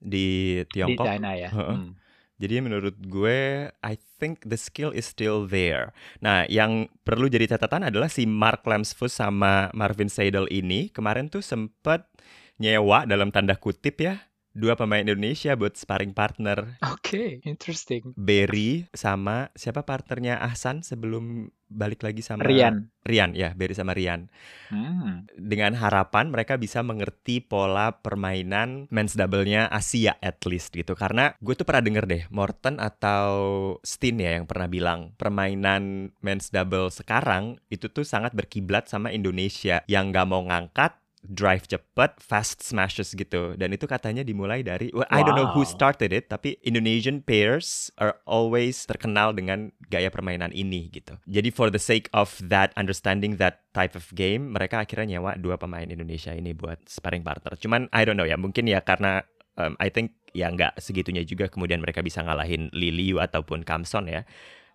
di Tiongkok. Di China ya. Hmm. Hmm. Jadi menurut gue, I think the skill is still there. Nah, yang perlu jadi catatan adalah si Mark Lamsfu sama Marvin Seidel ini kemarin tuh sempat nyewa dalam tanda kutip ya dua pemain Indonesia buat sparring partner. Oke, okay, interesting. Berry sama siapa partnernya Ahsan sebelum balik lagi sama Rian. Rian ya, Berry sama Rian. Hmm. Dengan harapan mereka bisa mengerti pola permainan men's double-nya Asia at least gitu. Karena gue tuh pernah denger deh Morten atau Stine ya yang pernah bilang permainan men's double sekarang itu tuh sangat berkiblat sama Indonesia yang nggak mau ngangkat drive cepat fast smashes gitu dan itu katanya dimulai dari well, wow. I don't know who started it tapi Indonesian pairs are always terkenal dengan gaya permainan ini gitu. Jadi for the sake of that understanding that type of game, mereka akhirnya nyewa dua pemain Indonesia ini buat sparring partner. Cuman I don't know ya, mungkin ya karena um, I think ya nggak segitunya juga kemudian mereka bisa ngalahin Liliu ataupun Kamson ya.